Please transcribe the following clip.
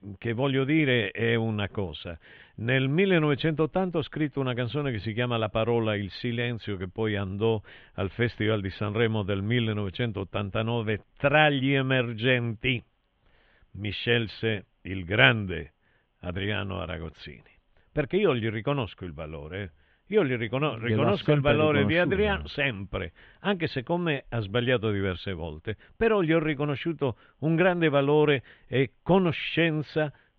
che voglio dire è una cosa. Nel 1980 ho scritto una canzone che si chiama La parola, il silenzio che poi andò al Festival di Sanremo del 1989 tra gli emergenti. Mi scelse il grande Adriano Aragozzini. Perché io gli riconosco il valore, io gli riconos- riconosco gli il valore di Adriano sempre, anche se come ha sbagliato diverse volte, però gli ho riconosciuto un grande valore e conoscenza